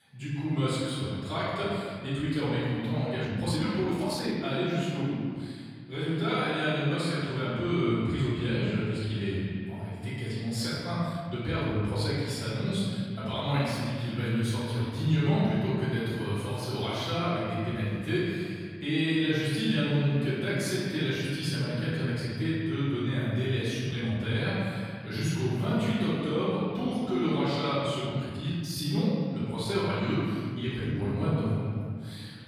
du coup Musk se rétracte, et Twitter mécontent engage une procédure pour le forcer à aller jusqu'au bout. Résultat, eh bien Elon Musk s'est retrouvé un peu pris au piège puisqu'il est en réalité quasiment certain de perdre le procès qui s'annonce. Apparemment, il s'est dit qu'il valait mieux sortir dignement plutôt que d'être forcé au rachat avec des pénalités. Et la justice vient donc d'accepter la justice américaine vient d'accepter de donner un délai supplémentaire jusqu'au 28 octobre pour que le rachat se concrétise. Sinon, le procès aura lieu, il est prévu pour le mois de novembre.